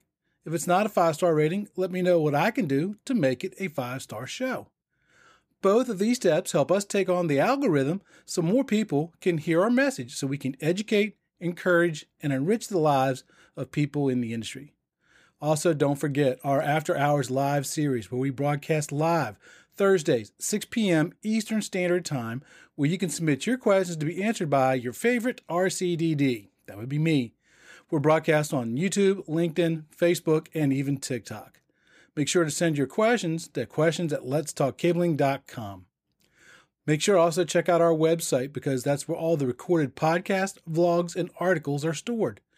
if it's not a five star rating let me know what i can do to make it a five star show both of these steps help us take on the algorithm so more people can hear our message so we can educate, encourage and enrich the lives of people in the industry. Also don't forget our after hours live series where we broadcast live Thursdays 6 p.m. Eastern Standard Time where you can submit your questions to be answered by your favorite RCDD that would be me. We're broadcast on YouTube, LinkedIn, Facebook and even TikTok make sure to send your questions to questions at letstalkcabling.com make sure also check out our website because that's where all the recorded podcasts vlogs and articles are stored